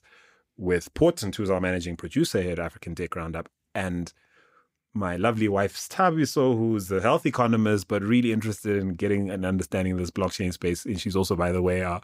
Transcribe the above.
with Portent, who's our managing producer here at African Tech Roundup. And, my lovely wife Tabuso, who's a health economist, but really interested in getting an understanding of this blockchain space. And she's also, by the way, our